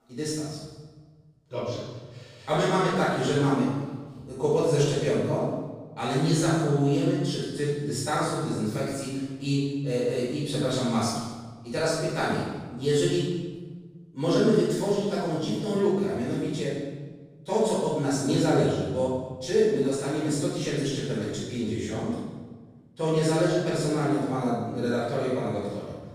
i dystans. Dobrze. A my mamy taki, że mamy kłopoty ze szczepionką, ale nie zachowujemy tych dystansów, dezynfekcji i, i, i przepraszam, maski. I teraz pytanie. Jeżeli. Możemy wytworzyć taką dziwną lukę, a mianowicie to, co od nas nie zależy, bo czy my dostaniemy 100 tysięcy szczepionek, czy 50, to nie zależy personalnie od pana redaktora i pana doktora.